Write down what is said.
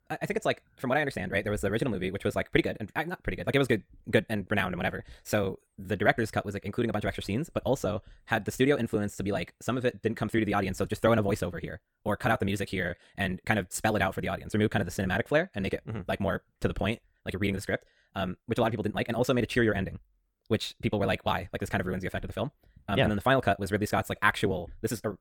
I think it's like from what I understand, right, there was the original movie which was like pretty good and I not pretty good. Like it was good good and renowned and whatever. So the director's cut was like including a bunch of extra scenes, but also had the studio influence to be like some of it didn't come through to the audience, so just throw in a voiceover here or cut out the music here and kind of spell it out for the audience remove kind of the cinematic flair and make it mm-hmm. like more to the point like you're reading the script um, which a lot of people didn't like and also made a cheerier ending which people were like why like this kind of ruins the effect of the film um, yeah. and then the final cut was ridley scott's like actual this is a